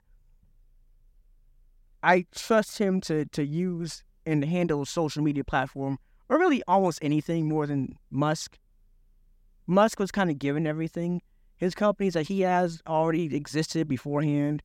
I trust him to to use and handle a social media platform, or really almost anything more than Musk. Musk was kind of given everything. His companies that like he has already existed beforehand.